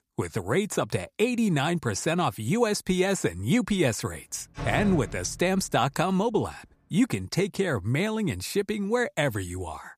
With rates up to 89% off USPS and UPS rates. And with the Stamps.com mobile app, you can take care of mailing and shipping wherever you are.